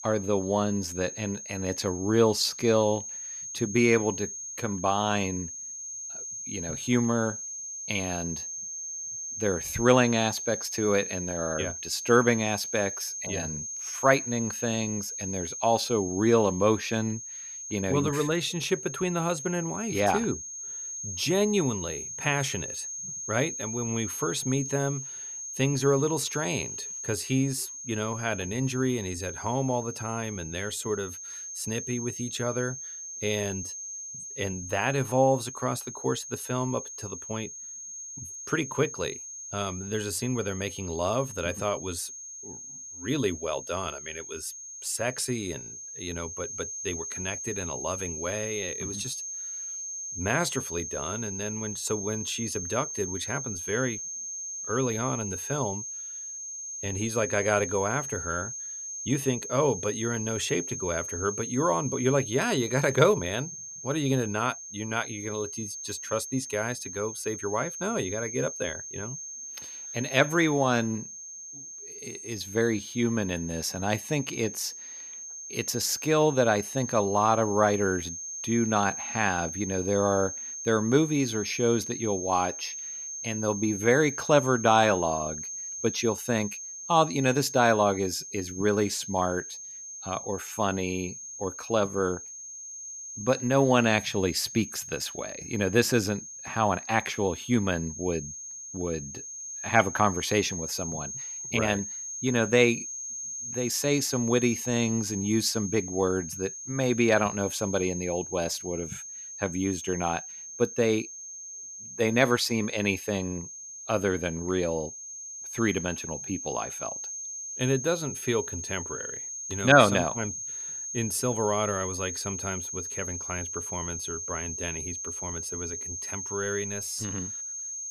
are the ones that and and it's a real skill to be able to combine you know humor and there are thrilling aspects to it, and there are yeah. disturbing aspects and yeah. frightening things, and there's also real emotion. You know, well, the you've... relationship between the husband and wife yeah. too, genuinely passionate, right? And when we first meet them, things are a little strained because he's, you know, had an injury and he's at home all the time, and they're sort of snippy with each other, and and that evolves across the course of the film up to the point, pretty quickly. Um, there's a scene where they're making love that I thought was really well done. I mean, it was sexy and you know but but they were connected in a loving way it, it was just masterfully done and then when so when she's abducted which happens very early on in the film and he's like i gotta go after her you think oh but you're in no shape to go after her but you're on but you're like yeah you gotta go man what are you gonna not you're not you're gonna let these just trust these guys to go save your wife no you gotta get up there you know and everyone is very human in this and i think it's it's a skill that i think a lot of writers do not have you know there are there are movies or shows that you'll watch and there'll be very clever dialogue but you'll think oh you know this dialogue is is really smart uh, or funny or clever but no one actually speaks this way you know this isn't how an actual human would would have a conversation with someone and right. you know they they say some witty things and use some big words that maybe i don't know if somebody in the old west would have have used or not but they they never seem anything other than real three-dimensional people i felt and it doesn't feel contemporary you know no, sometimes no. in silverado i was like sometimes with kevin klein's performance or brian Dennehy's performance there was a contemporariness mm-hmm.